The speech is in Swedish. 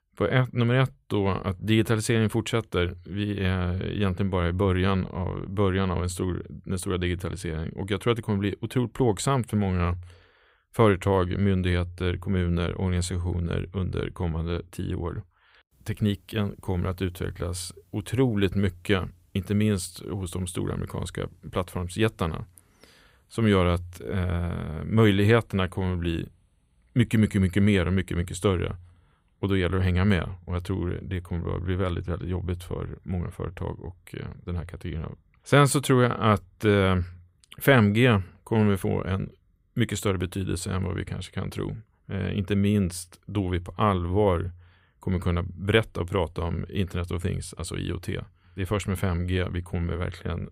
på ett, nummer ett då att digitaliseringen fortsätter. Vi är egentligen bara i början av den början av stora en stor digitaliseringen och jag tror att det kommer bli otroligt plågsamt för många företag, myndigheter, kommuner och organisationer under kommande tio år. Tekniken kommer att utvecklas otroligt mycket, inte minst hos de stora amerikanska plattformsjättarna, som gör att eh, möjligheterna kommer att bli mycket, mycket, mycket mer och mycket, mycket större. Och då gäller det att hänga med. Och jag tror det kommer att bli väldigt, väldigt jobbigt för många företag och eh, den här kategorin Sen så tror jag att eh, 5G kommer att få en mycket större betydelse än vad vi kanske kan tro. Eh, inte minst då vi på allvar kommer kunna berätta och prata om Internet of Things, alltså IoT. Det är först med 5G vi kommer verkligen